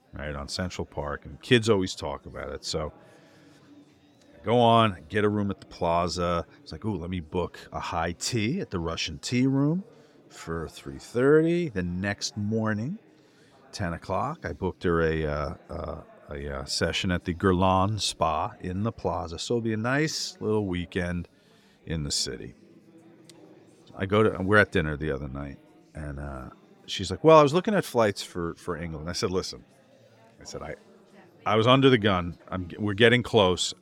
right on central park and kids always talk about it so i go on get a room at the plaza it's like oh let me book a high tea at the russian tea room for 3.30 the next morning 10 o'clock i booked her a uh, a, a session at the gurland spa in the plaza so it'll be a nice little weekend in the city i go to we we're at dinner the other night and uh she's like well i was looking at flights for for england i said listen i said i I was under the gun I'm, we're getting close